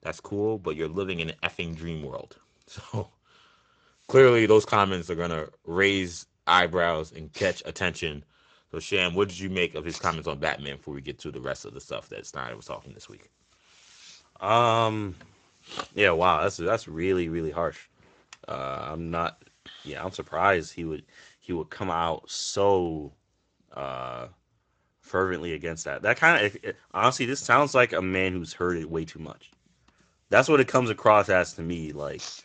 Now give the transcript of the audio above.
That's cool, but you're living in an effing dream world. So clearly, those comments are going to raise eyebrows and catch attention. So, Sham, what did you make of his comments on Batman before we get to the rest of the stuff that Snyder was talking this week? Um yeah, wow, that's that's really really harsh. Uh I'm not yeah, I'm surprised he would he would come out so uh fervently against that. That kind of honestly this sounds like a man who's heard it way too much. That's what it comes across as to me, like